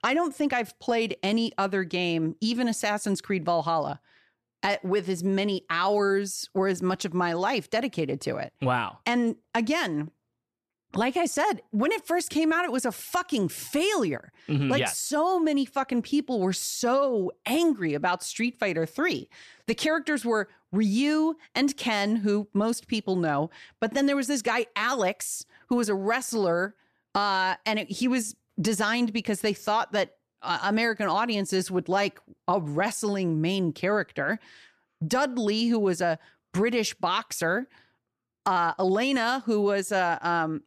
I don't think I've played any other game even Assassin's Creed Valhalla at, with as many hours or as much of my life dedicated to it wow and again like i said when it first came out it was a fucking failure mm-hmm, like yes. so many fucking people were so angry about street fighter 3 the characters were ryu and ken who most people know but then there was this guy alex who was a wrestler uh, and it, he was designed because they thought that uh, american audiences would like a wrestling main character dudley who was a british boxer uh, Elena, who was uh, um,